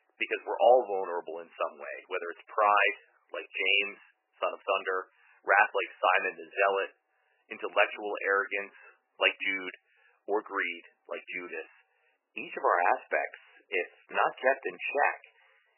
Because we're all vulnerable in some way, whether it's pride, like James, son of thunder, wrath, like Simon the Zealot, intellectual arrogance. Like Jude, or greed, like Judas. Each of our aspects, if not kept in check,